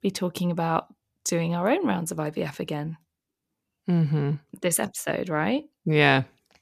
be talking about doing our own rounds of IVF again. Mhm. This episode, right? Yeah.